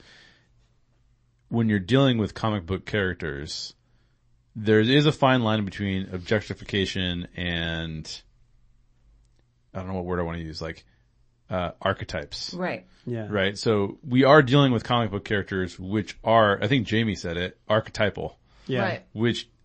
when you're dealing with comic book characters, there is a fine line between objectification and I don't know what word I wanna use, like uh, archetypes, right, yeah, right, so we are dealing with comic book characters, which are I think Jamie said it archetypal, yeah, right. which